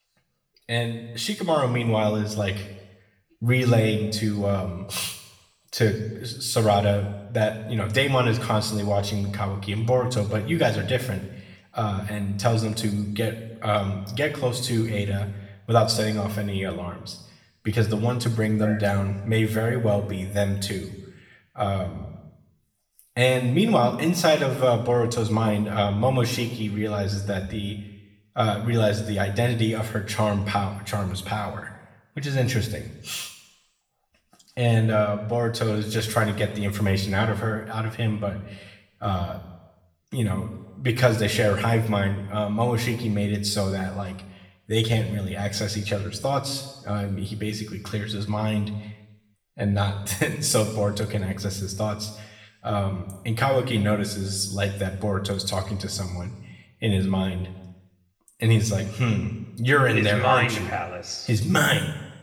and shikamaru meanwhile is like relaying to um to sarada that you know daemon is constantly watching kawaki and boruto but you guys are different uh and tells them to get um get close to ada without setting off any alarms because the one to bring them right. down may very well be them too um and meanwhile inside of uh, boruto's mind uh, momoshiki realizes that the uh realized the identity of her charm power charms power, which is interesting. And uh Borto is just trying to get the information out of her, out of him, but uh you know, because they share hive mind, uh, Momoshiki made it so that like they can't really access each other's thoughts. Um he basically clears his mind and not so Borto can access his thoughts. Um and Kawaki notices like that is talking to someone in his mind. And he's like, "Hmm, you're in His there, are His mind aren't you? palace. His mind.